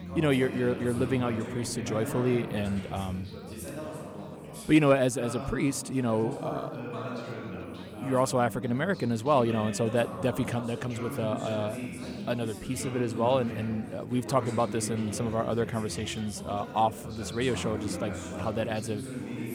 you know you're you're, you're living out your priesthood joyfully and um, but you know as as a priest you know uh, you're also African American as well you know and so that definitely com- that comes with a, a another piece of it as well and and uh, we've talked about this in some of our other conversations uh, off of this radio show just like how that adds a